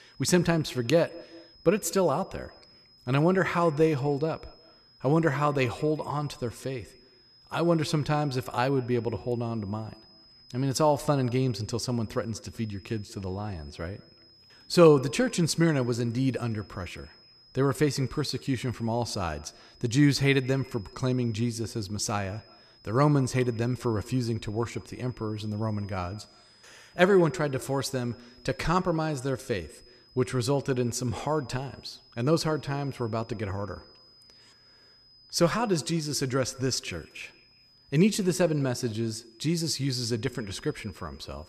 We sometimes forget. But it's still out there. And I wonder how they hold up. I wonder how they hold on to their faith. I wonder sometimes if I would be able to hold on to mine. I mean, it's all fun and games until someone threatens to feed your kids to the lions, right? So the church in Smyrna was indeed under pressure. They were facing persecution from all sides. The Jews hated them for proclaiming Jesus as Messiah, the Romans hated them for refusing to worship the emperors and the Roman gods. Everyone tried to force them to compromise their faith. Which resulted in some hard times, and those hard times were about to get harder. So, how does Jesus address this church? In each of the seven messages, Jesus uses a different description for